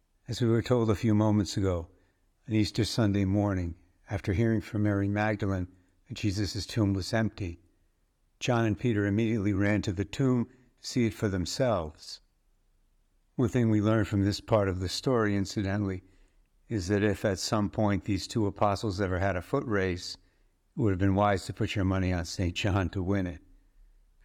As we were told a few moments ago, on Easter Sunday morning, after hearing from Mary Magdalene that Jesus' tomb was empty, John and Peter immediately ran to the tomb to see it for themselves. One thing we learn from this part of the story, incidentally. Is that if at some point these two apostles ever had a foot race, it would have been wise to put your money on St. John to win it,